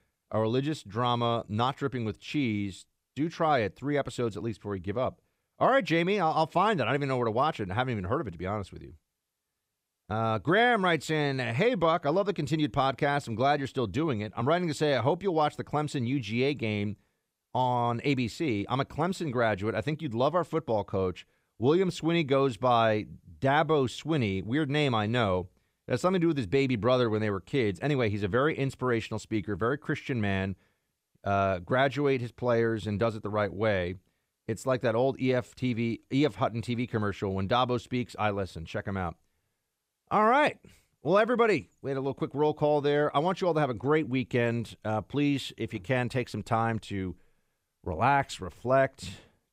A religious drama, not dripping with cheese. Do try it. Three episodes at least before you give up. All right, Jamie, I'll, I'll find it. I don't even know where to watch it. And I haven't even heard of it to be honest with you. Uh, Graham writes in, "Hey Buck, I love the continued podcast. I'm glad you're still doing it. I'm writing to say I hope you'll watch the Clemson UGA game on ABC. I'm a Clemson graduate. I think you'd love our football coach, William Swinney. Goes by Dabo Swinney. Weird name, I know. It has something to do with his baby brother when they were kids. Anyway, he's a very inspirational speaker, very Christian man. Uh, graduate his players and does it the right way. It's like that old EF TV, EF Hutton TV commercial. When Dabo speaks, I listen. Check him out." All right. Well, everybody, we had a little quick roll call there. I want you all to have a great weekend. Uh, please, if you can, take some time to relax, reflect,